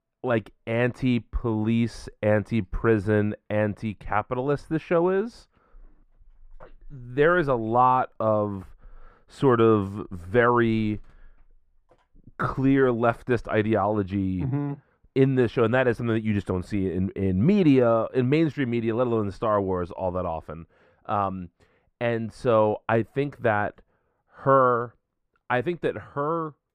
like anti-police, anti-prison, anti-capitalist the show is. There is a lot of sort of very clear leftist ideology. Mm-hmm. In this show, and that is something that you just don't see in, in media, in mainstream media, let alone in Star Wars, all that often. Um, and so, I think that her, I think that her